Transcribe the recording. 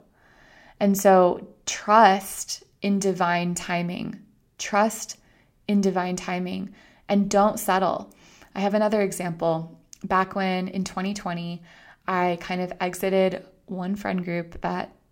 And so trust in divine timing. Trust in divine timing and don't settle. I have another example back when in 2020 I kind of exited one friend group that